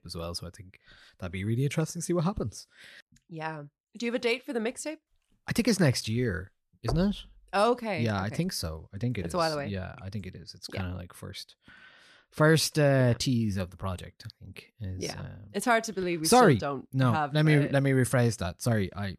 as well. So I think that'd be really interesting to see what happens. Yeah, do you have a date for the mixtape? I think it's next year, isn't it? Oh, okay. Yeah, okay. I think so. I think it it's is. a while away. Yeah, I think it is. It's yeah. kind of like first, first uh, yeah. tease of the project. I think. Is, yeah. um... it's hard to believe. we Sorry. still don't. No. have let the... me re- let me rephrase that. Sorry, I